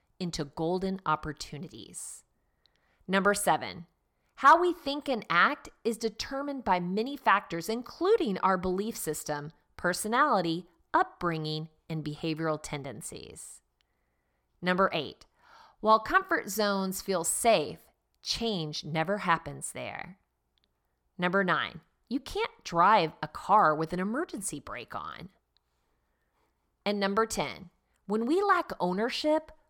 into golden opportunities. Number seven, how we think and act is determined by many factors, including our belief system, personality, upbringing. And behavioral tendencies. Number eight, while comfort zones feel safe, change never happens there. Number nine, you can't drive a car with an emergency brake on. And number 10, when we lack ownership,